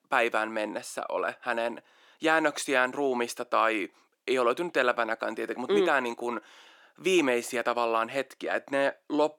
päivään mennessä ole hänen jäännöksiään ruumista tai ei ole oltu nyt elävänäkään tietenkin, mutta mitään mm. niin kuin viimeisiä tavallaan hetkiä, että ne